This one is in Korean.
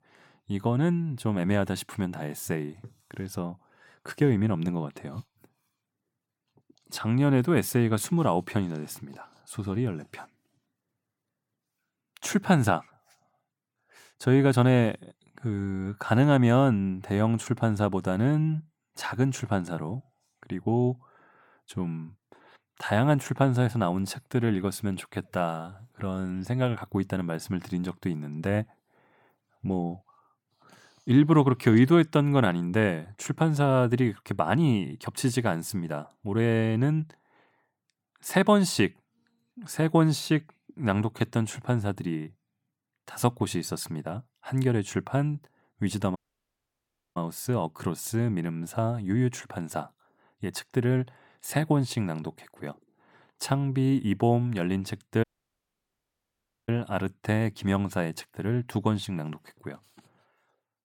이거는 좀 애매하다 싶으면 다 에세이. 그래서 크게 의미는 없는 것 같아요. 작년에도 에세이가 29편이나 됐습니다. 소설이 14편. 출판사 저희가 전에 그 가능하면 대형 출판사보다는 작은 출판사로 그리고 좀 다양한 출판사에서 나온 책들을 읽었으면 좋겠다. 그런 생각을 갖고 있다는 말씀을 드린 적도 있는데 뭐 일부러 그렇게 의도했던 건 아닌데, 출판사들이 그렇게 많이 겹치지가 않습니다. 올해는 세 번씩, 세 권씩 낭독했던 출판사들이 다섯 곳이 있었습니다. 한결의 출판, 위즈더 마우스, 어크로스, 미늠사, 유유 출판사의 책들을 세 권씩 낭독했고요. 창비, 이봄 열린 책들, 아르테, 김영사의 책들을 두 권씩 낭독했고요.